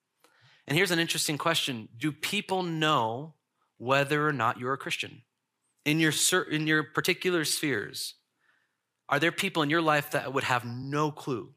And here's an interesting question Do people know whether or not you're a Christian? In your, cer- in your particular spheres, are there people in your life that would have no clue?